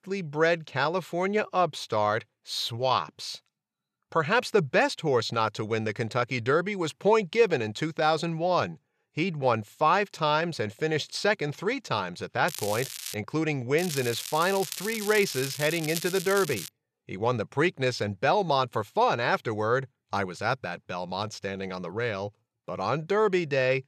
bred California upstart, Swaps. Perhaps the best horse not to win the Kentucky Derby was Point Given in 2001. He'd won five times and finished second three times at that point. Including wins in his final three races heading into the Derby. He won the Preakness and Belmont for fun afterward. I was at that Belmont standing on the rail. But on Derby Day,